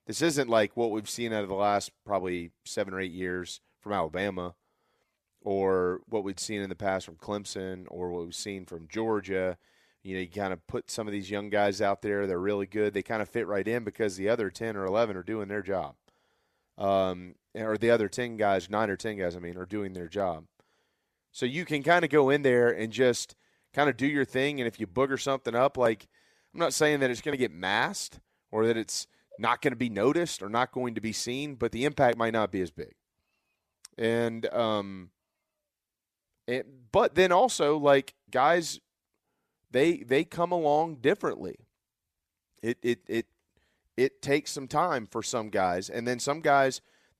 this isn't like what we've seen out of the last probably seven or eight years from Alabama, or what we have seen in the past from Clemson, or what we've seen from Georgia. You know, you kind of put some of these young guys out there; they're really good. They kind of fit right in because the other ten or eleven are doing their job, um, or the other ten guys, nine or ten guys, I mean, are doing their job. So you can kind of go in there and just kind of do your thing. And if you booger something up, like I'm not saying that it's gonna get masked or that it's not gonna be noticed or not going to be seen, but the impact might not be as big. And um and but then also like guys they they come along differently. It it it it takes some time for some guys, and then some guys